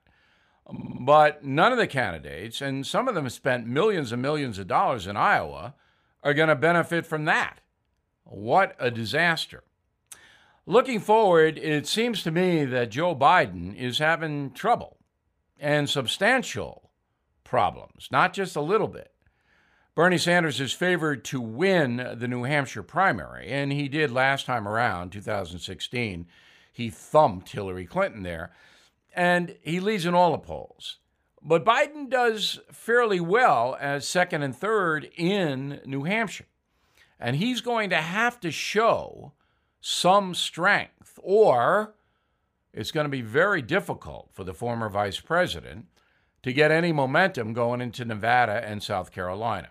But none of the candidates, and some of them have spent millions and millions of dollars in Iowa, are going to benefit from that. What a disaster. Looking forward, it seems to me that Joe Biden is having trouble and substantial problems, not just a little bit. Bernie Sanders is favored to win the New Hampshire primary, and he did last time around, 2016. He thumped Hillary Clinton there, and he leads in all the polls. But Biden does fairly well as second and third in New Hampshire, and he's going to have to show some strength, or it's going to be very difficult for the former vice president to get any momentum going into Nevada and South